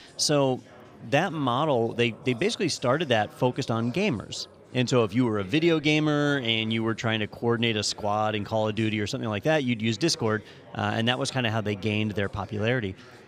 so that model they they basically started that focused on gamers. And so, if you were a video gamer and you were trying to coordinate a squad in Call of Duty or something like that, you'd use Discord, uh, and that was kind of how they gained their popularity.